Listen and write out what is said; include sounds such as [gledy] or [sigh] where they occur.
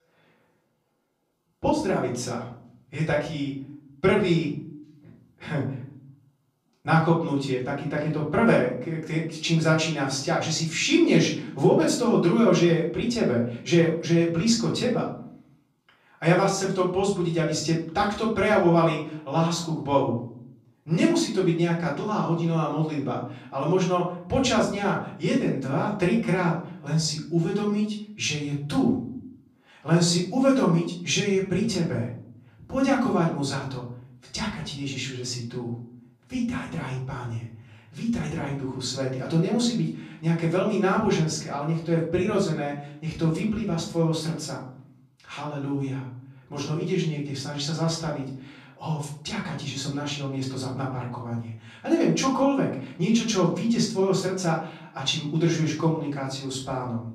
Pozdraviť sa je taký prvý, [gledy] nakopnutie, takéto také prvé, k, k čím začína vzťah, že si všimneš vôbec toho druhého, že je pri tebe, že, že je blízko teba. A ja vás chcem v tom pozbudiť, aby ste takto prejavovali lásku k Bohu. Nemusí to byť nejaká dlhá hodinová modlitba, ale možno počas dňa jeden, dva, trikrát len si uvedomiť, že je tu. Len si uvedomiť, že je pri tebe. Poďakovať mu za to. Vďakať Ježišu, že si tu. Vítaj, drahý páne. Vítaj, drahý duchu svety. A to nemusí byť nejaké veľmi náboženské, ale nech to je prirodzené, nech to vyplýva z tvojho srdca. Halelúja. Možno ideš niekde, snaží sa zastaviť. O, oh, vďaka ti, že som našiel miesto na parkovanie. A neviem, čokoľvek. Niečo, čo vyjde z tvojho srdca a čím udržuješ komunikáciu s pánom.